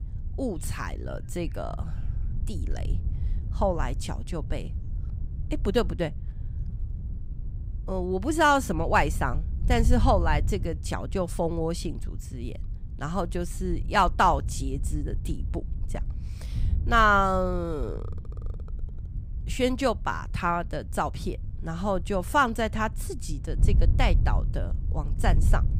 误踩了这个地雷，后来脚就被。哎、欸，不对不对，呃，我不知道什么外伤，但是后来这个脚就蜂窝性组织炎，然后就是要到截肢的地步这样。那轩就把他的照片，然后就放在他自己的这个代岛的网站上